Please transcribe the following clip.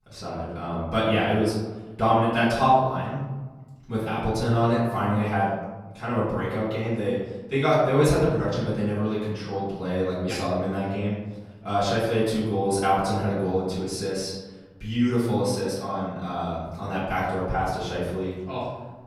aside um but yeah it was dominant that top line with Appleton on it, finally had kind of a breakout game. They they got they always had the production, but they never really controlled play like we yeah. saw them in that game. Uh, Shifley had two goals. Appleton had a goal and two assists. Beautiful assist on uh, on that backdoor pass to Shifley. Oh,